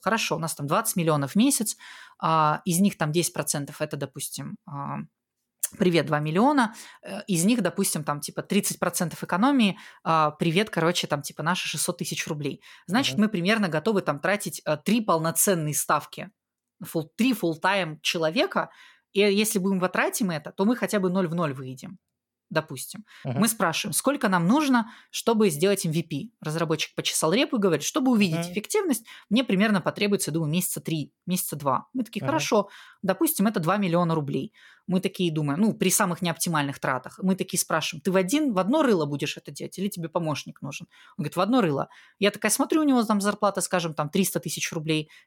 хорошо, у нас там 20 миллионов в месяц, а из них там 10% это, допустим привет, 2 миллиона, из них, допустим, там типа 30% экономии, привет, короче, там типа наши 600 тысяч рублей. Значит, ага. мы примерно готовы там тратить 3 полноценные ставки, 3 фул-тайм человека, и если будем потратим вот, это, то мы хотя бы 0 в 0 выйдем допустим. Uh-huh. Мы спрашиваем, сколько нам нужно, чтобы сделать MVP? Разработчик почесал репу и говорит, чтобы увидеть uh-huh. эффективность, мне примерно потребуется, думаю, месяца три, месяца два. Мы такие, хорошо, uh-huh. допустим, это 2 миллиона рублей. Мы такие думаем, ну, при самых неоптимальных тратах. Мы такие спрашиваем, ты в, один, в одно рыло будешь это делать или тебе помощник нужен? Он говорит, в одно рыло. Я такая смотрю, у него там зарплата, скажем, там 300 тысяч рублей,